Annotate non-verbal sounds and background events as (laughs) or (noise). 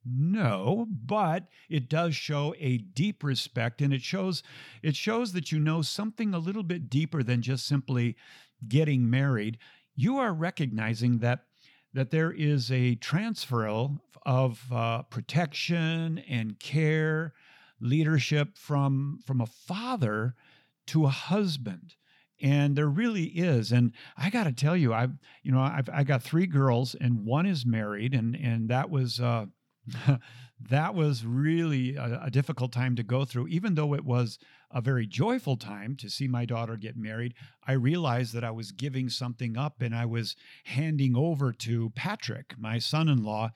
no but it does show a deep respect and it shows it shows that you know something a little bit deeper than just simply getting married you are recognizing that that there is a transfer of uh, protection and care leadership from from a father to a husband and there really is and i got to tell you i've you know I've, I've got three girls and one is married and and that was uh (laughs) that was really a, a difficult time to go through. Even though it was a very joyful time to see my daughter get married, I realized that I was giving something up, and I was handing over to Patrick, my son-in-law,